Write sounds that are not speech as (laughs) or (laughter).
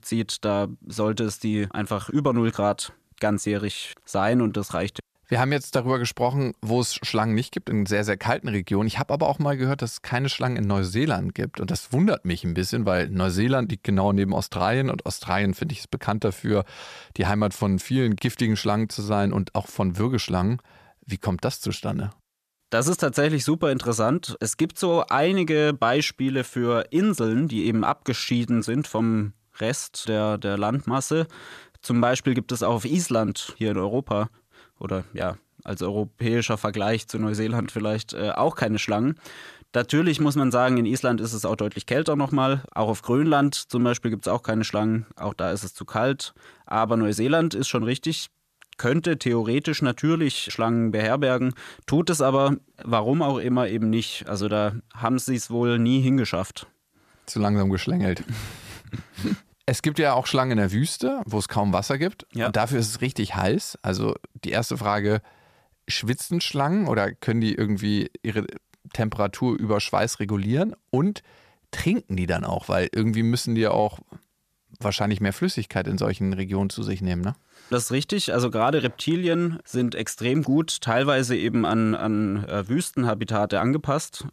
da sollte es die einfach über 0 Grad ganzjährig sein und das reicht. Wir haben jetzt darüber gesprochen, wo es Schlangen nicht gibt, in sehr, sehr kalten Regionen. Ich habe aber auch mal gehört, dass es keine Schlangen in Neuseeland gibt. Und das wundert mich ein bisschen, weil Neuseeland liegt genau neben Australien. Und Australien, finde ich, ist bekannt dafür, die Heimat von vielen giftigen Schlangen zu sein und auch von Würgeschlangen. Wie kommt das zustande? Das ist tatsächlich super interessant. Es gibt so einige Beispiele für Inseln, die eben abgeschieden sind vom Rest der, der Landmasse. Zum Beispiel gibt es auch auf Island hier in Europa. Oder ja, als europäischer Vergleich zu Neuseeland vielleicht äh, auch keine Schlangen. Natürlich muss man sagen, in Island ist es auch deutlich kälter nochmal. Auch auf Grönland zum Beispiel gibt es auch keine Schlangen. Auch da ist es zu kalt. Aber Neuseeland ist schon richtig, könnte theoretisch natürlich Schlangen beherbergen, tut es aber warum auch immer eben nicht. Also da haben sie es wohl nie hingeschafft. Zu langsam geschlängelt. (laughs) Es gibt ja auch Schlangen in der Wüste, wo es kaum Wasser gibt. Ja. Und dafür ist es richtig heiß. Also, die erste Frage: Schwitzen Schlangen oder können die irgendwie ihre Temperatur über Schweiß regulieren? Und trinken die dann auch? Weil irgendwie müssen die ja auch wahrscheinlich mehr Flüssigkeit in solchen Regionen zu sich nehmen, ne? das ist richtig, also gerade Reptilien sind extrem gut, teilweise eben an, an Wüstenhabitate angepasst